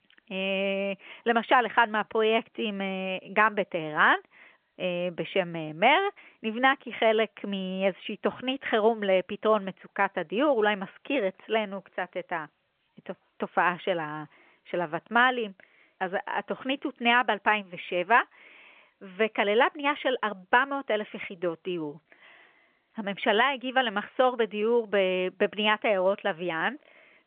למשל, אחד מהפרויקטים uh, גם בטהרן, uh, בשם uh, מר, נבנה כחלק מאיזושהי תוכנית חירום לפתרון מצוקת הדיור, אולי מזכיר אצלנו קצת את, ה, את התופעה של, של הוותמ"לים. אז התוכנית הותנעה ב-2007 וכללה בנייה של 400,000 יחידות דיור. הממשלה הגיבה למחסור בדיור בבניית עיירות לוויין,